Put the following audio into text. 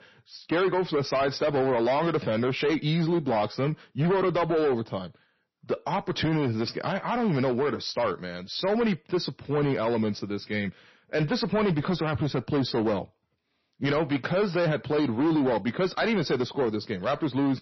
Scary goes for the sidestep over a longer defender. Shea easily blocks him. You go to double overtime. The opportunity in this game. I, I don't even know where to start, man. So many disappointing elements of this game. And disappointing because the Raptors had played so well. You know, because they had played really well. Because I didn't even say the score of this game. Raptors